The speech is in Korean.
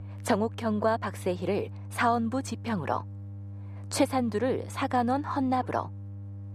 정옥현과 박세희를 사원부 지평으로 최산두를 사관원 헌납으로